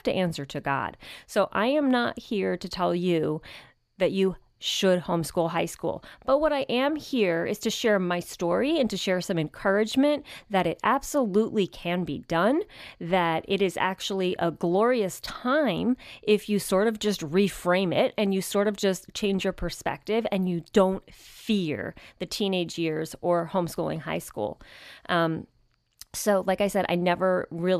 to answer to God. So I am not here to tell you that you should homeschool high school. But what I am here is to share my story and to share some encouragement that it absolutely can be done, that it is actually a glorious time if you sort of just reframe it and you sort of just change your perspective and you don't feel fear the teenage years or homeschooling high school. Um, so, like I said, I never